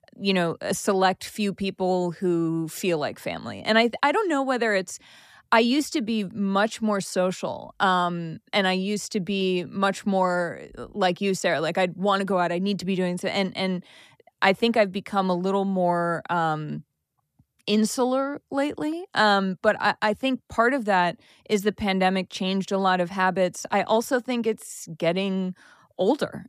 you know a select few people who feel like family and i i don't know whether it's I used to be much more social, um, and I used to be much more like you, Sarah. Like I'd want to go out. I need to be doing. This. And and I think I've become a little more um, insular lately. Um, but I, I think part of that is the pandemic changed a lot of habits. I also think it's getting older